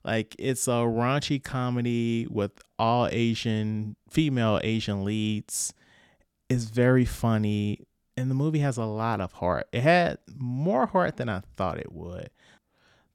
like it's a raunchy comedy with all asian female asian leads it's very funny and the movie has a lot of heart it had more heart than i thought it would